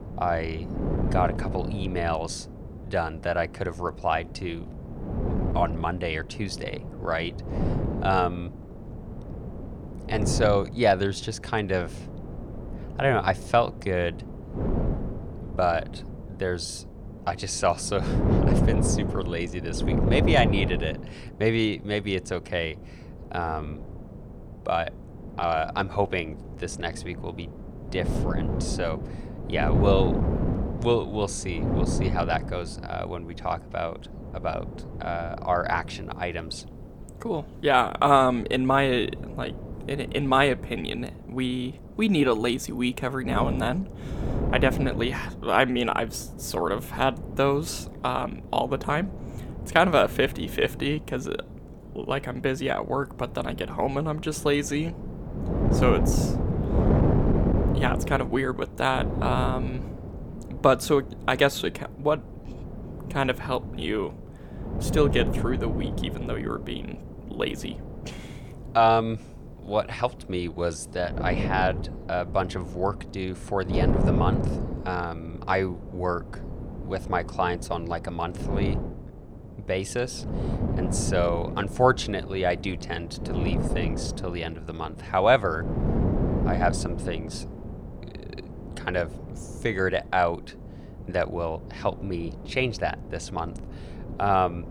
i got a couple emails done that i could have replied to on Monday or Tuesday. Right. Um, and so, yeah, there's just kind of, I don't know. I felt good, but there's, I just saw, so I've been super lazy this week. Maybe I needed it. Maybe, maybe it's okay. Um, but, uh, I'm hoping this next week will be different. So yeah, we'll, we'll, we'll see. We'll see how that goes. Uh, when we talk about about uh, our action items. Cool. Yeah. Um in my like in in my opinion, we we need a lazy week every now and then. I definitely I mean, I've sort of had those um all the time. It's kind of a 50-50 cuz like I'm busy at work, but then I get home and I'm just lazy. So it's yeah, it's kind of weird with that. Um but so I guess can, what kind of helped you Still get through the week, even though you were being lazy. Um, what helped me was that I had a bunch of work due for the end of the month. Um, I work with my clients on like a monthly basis, and so unfortunately, I do tend to leave things till the end of the month. However, I have some things kind of figured out that will help me change that this month. Um,